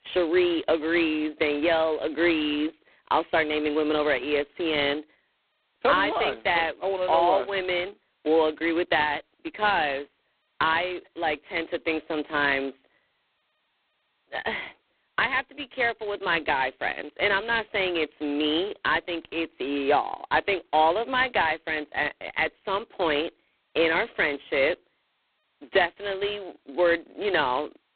Cherie agrees. Danielle agrees. I'll start naming women over at ESPN. Tell me I why. think that I, I know all why. women will agree with that because I like tend to think sometimes. I have to be careful with my guy friends, and I'm not saying it's me. I think it's y'all. I think all of my guy friends, at, at some point in our friendship, definitely were. You know,